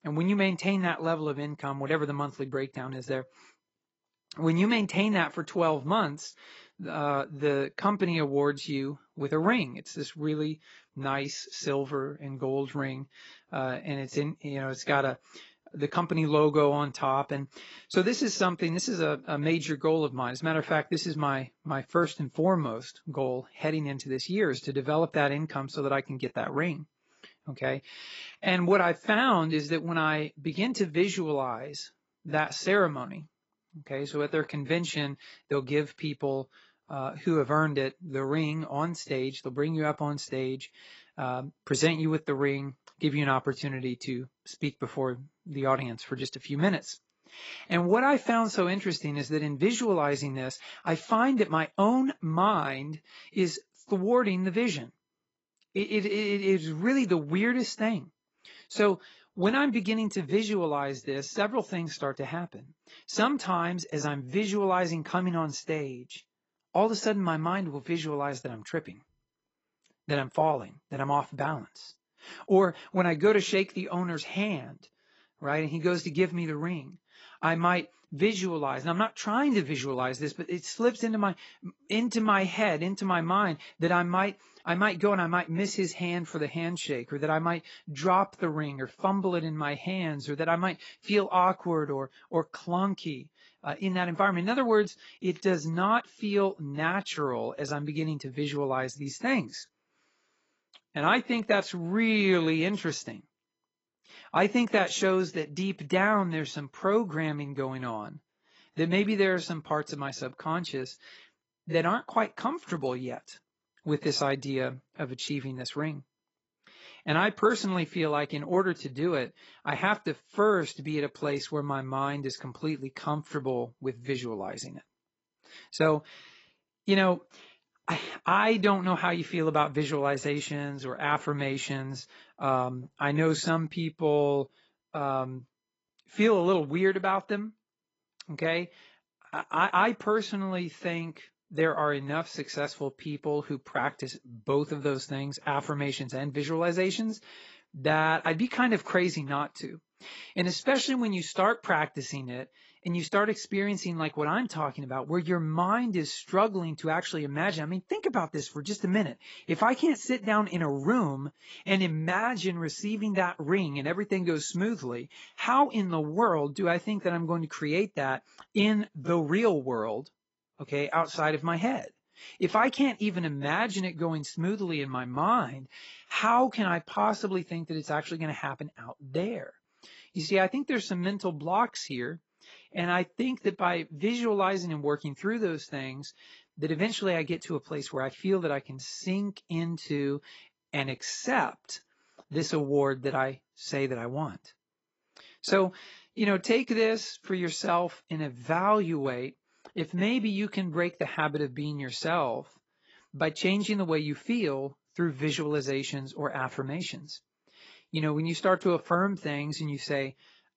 and when you maintain that level of income, whatever the monthly breakdown is there, when you maintain that for 12 months, uh, the company awards you with a ring. It's this really nice silver and gold ring, uh, and it's in you know it's got a the company logo on top. And so this is something. This is a a major goal of mine. As a matter of fact, this is my my first and foremost goal heading into this year is to develop that income so that I can get that ring. Okay. And what I found is that when I begin to visualize that ceremony, okay, so at their convention, they'll give people uh, who have earned it the ring on stage. They'll bring you up on stage, uh, present you with the ring, give you an opportunity to speak before the audience for just a few minutes. And what I found so interesting is that in visualizing this, I find that my own mind is thwarting the vision. It, it, it is really the weirdest thing. So, when I'm beginning to visualize this, several things start to happen. Sometimes, as I'm visualizing coming on stage, all of a sudden my mind will visualize that I'm tripping, that I'm falling, that I'm off balance. Or when I go to shake the owner's hand, Right. And he goes to give me the ring. I might visualize, and I'm not trying to visualize this, but it slips into my, into my head, into my mind that I might, I might go and I might miss his hand for the handshake or that I might drop the ring or fumble it in my hands or that I might feel awkward or, or clunky uh, in that environment. In other words, it does not feel natural as I'm beginning to visualize these things. And I think that's really interesting. I think that shows that deep down there's some programming going on, that maybe there are some parts of my subconscious that aren't quite comfortable yet with this idea of achieving this ring. And I personally feel like, in order to do it, I have to first be at a place where my mind is completely comfortable with visualizing it. So, you know. I, I don't know how you feel about visualizations or affirmations. Um, I know some people um, feel a little weird about them. Okay. I, I personally think there are enough successful people who practice both of those things, affirmations and visualizations, that I'd be kind of crazy not to. And especially when you start practicing it and you start experiencing, like what I'm talking about, where your mind is struggling to actually imagine. I mean, think about this for just a minute. If I can't sit down in a room and imagine receiving that ring and everything goes smoothly, how in the world do I think that I'm going to create that in the real world, okay, outside of my head? If I can't even imagine it going smoothly in my mind, how can I possibly think that it's actually going to happen out there? You see, I think there's some mental blocks here. And I think that by visualizing and working through those things, that eventually I get to a place where I feel that I can sink into and accept this award that I say that I want. So, you know, take this for yourself and evaluate if maybe you can break the habit of being yourself by changing the way you feel through visualizations or affirmations. You know, when you start to affirm things and you say,